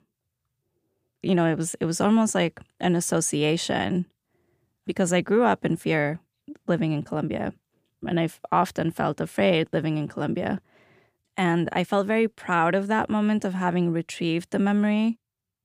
You know, it was, it was almost like an association because I grew up in fear living in Colombia. And I've often felt afraid living in Colombia. And I felt very proud of that moment of having retrieved the memory.